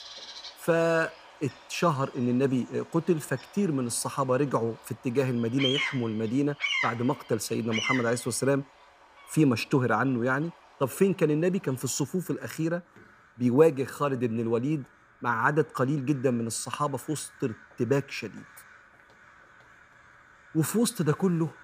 فاتشهر إن النبي قتل فكتير من الصحابة رجعوا في اتجاه المدينة يحموا المدينة بعد مقتل سيدنا محمد عليه الصلاة والسلام فيما اشتهر عنه يعني طب فين كان النبي كان في الصفوف الأخيرة بيواجه خالد بن الوليد مع عدد قليل جدا من الصحابة في وسط ارتباك شديد وفي وسط ده كله